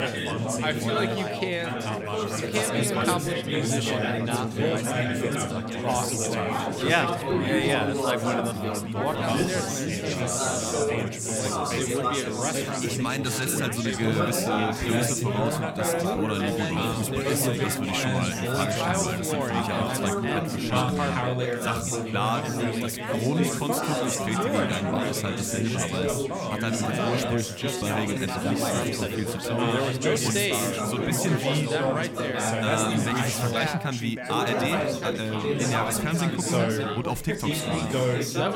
im Sinne auch der Baller League etwas ist, was die jüngere Generation begeistern könnte, dass man sagt, boah, krass, Alter, ich habe richtig Bock auf Fußball. Ich suche mir jetzt den nächsten Dorfverein und versuche hier wieder äh, den deutschen Fußball aufleben zu lassen. Ich meine, das setzt halt so eine gewisse Prämisse voraus und dass die borderliga überhaupt Fußball ist. Und das würde ich schon mal in Frage stellen, weil das sind für mich einfach zwei komplett verschiedene Sachen. Klar, das Grundkonstrukt, ich trete gegen einen Ball, ist halt dasselbe. Aber es hat halt mit den ursprünglichen Fußballregeln einfach nicht so super viel zu tun. Und es ist so ein bisschen wie ähm, Welches jetzt vergleichen kann wie ARD, äh, lineares Fernsehen gucken und auf TikTok scrollen.